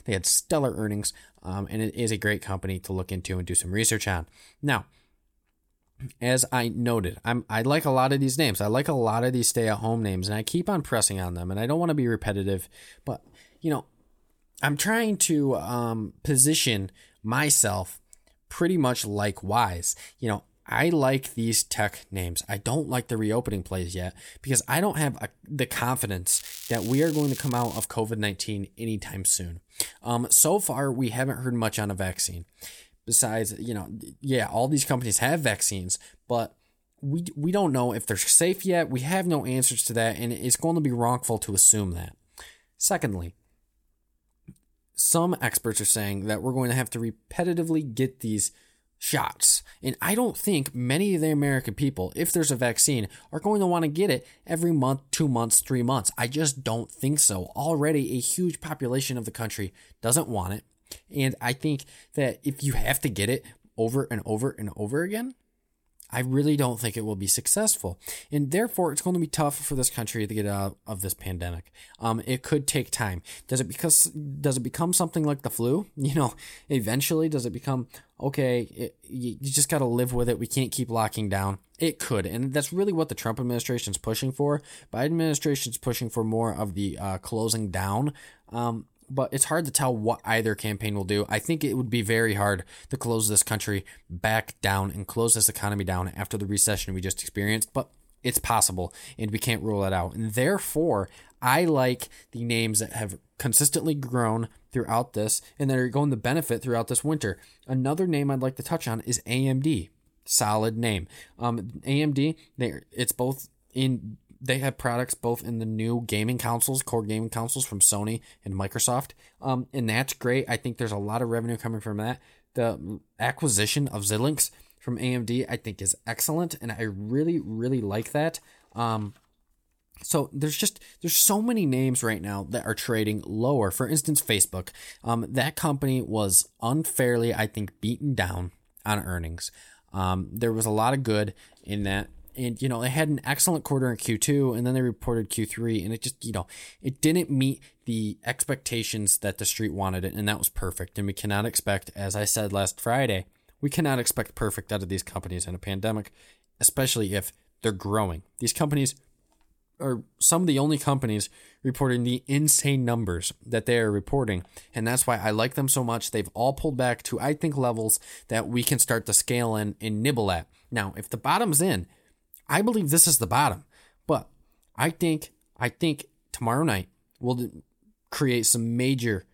They had stellar earnings, um, and it is a great company to look into and do some research on. Now, as I noted, I'm I like a lot of these names. I like a lot of these stay at home names, and I keep on pressing on them. And I don't want to be repetitive, but you know, I'm trying to um, position myself pretty much likewise. You know. I like these tech names. I don't like the reopening plays yet because I don't have a, the confidence that we are going to come out of COVID nineteen anytime soon. Um, so far, we haven't heard much on a vaccine. Besides, you know, yeah, all these companies have vaccines, but we we don't know if they're safe yet. We have no answers to that, and it's going to be wrongful to assume that. Secondly, some experts are saying that we're going to have to repetitively get these. Shots. And I don't think many of the American people, if there's a vaccine, are going to want to get it every month, two months, three months. I just don't think so. Already a huge population of the country doesn't want it. And I think that if you have to get it over and over and over again, I really don't think it will be successful, and therefore it's going to be tough for this country to get out of this pandemic. Um, it could take time. Does it because does it become something like the flu? You know, eventually does it become okay? It, you just got to live with it. We can't keep locking down. It could, and that's really what the Trump administration is pushing for. Biden administration's pushing for more of the uh, closing down. Um, but it's hard to tell what either campaign will do i think it would be very hard to close this country back down and close this economy down after the recession we just experienced but it's possible and we can't rule that out And therefore i like the names that have consistently grown throughout this and that are going to benefit throughout this winter another name i'd like to touch on is amd solid name um amd they, it's both in they have products both in the new gaming consoles, core gaming consoles from Sony and Microsoft, um, and that's great. I think there's a lot of revenue coming from that. The acquisition of Xilinx from AMD, I think, is excellent, and I really, really like that. Um, so there's just there's so many names right now that are trading lower. For instance, Facebook. Um, that company was unfairly, I think, beaten down on earnings. Um, there was a lot of good in that and you know they had an excellent quarter in q2 and then they reported q3 and it just you know it didn't meet the expectations that the street wanted it and that was perfect and we cannot expect as i said last friday we cannot expect perfect out of these companies in a pandemic especially if they're growing these companies are some of the only companies reporting the insane numbers that they are reporting and that's why i like them so much they've all pulled back to i think levels that we can start to scale in and nibble at now if the bottom's in I believe this is the bottom, but I think I think tomorrow night will create some major